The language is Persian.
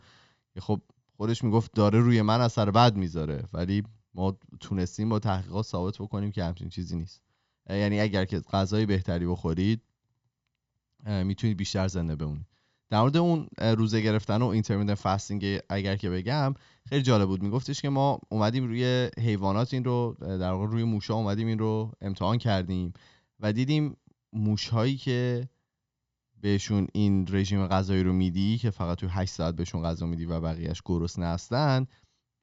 خب خودش میگفت داره روی من اثر بد میذاره ولی ما تونستیم با تحقیقات ثابت بکنیم که همچین چیزی نیست یعنی اگر که غذای بهتری بخورید میتونید بیشتر زنده بمونید در مورد اون روزه گرفتن و اینترمیت فاستینگ اگر که بگم خیلی جالب بود میگفتش که ما اومدیم روی حیوانات این رو در واقع روی موشا اومدیم این رو امتحان کردیم و دیدیم موش که بهشون این رژیم غذایی رو میدی می که فقط تو 8 ساعت بهشون غذا میدی می و بقیهش گرس نهستن